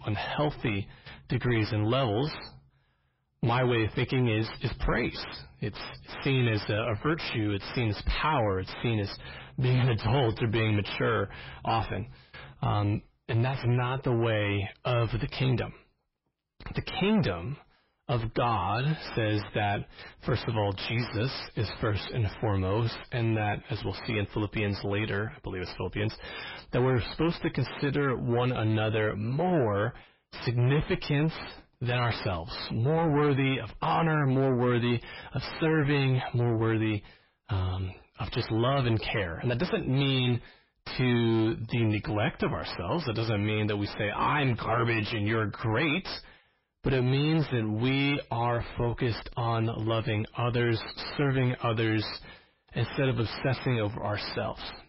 unhealthy degrees and levels, my way of thinking is, is praise. It's seen as a, a virtue, it's seen as power, it's seen as being an adult or being mature often. Um, and that's not the way of the kingdom. The kingdom of God says that, first of all, Jesus is first and foremost. And that, as we'll see in Philippians later, I believe it's Philippians, that we're supposed to consider one another more significant than ourselves, more worthy of honor, more worthy of serving, more worthy um, of just love and care. And that doesn't mean to the neglect of ourselves. That doesn't mean that we say, I'm garbage and you're great but it means that we are focused on loving others serving others instead of obsessing over ourselves